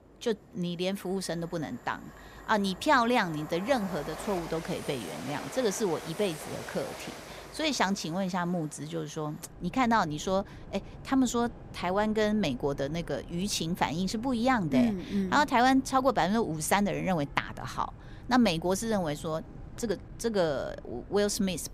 就你连服务生都不能当啊！你漂亮，你的任何的错误都可以被原谅，这个是我一辈子的课题。所以想请问一下木子，就是说你看到你说，欸、他们说台湾跟美国的那个舆情反应是不一样的、欸嗯嗯，然后台湾超过百分之五三的人认为打得好，那美国是认为说这个这个 Will Smith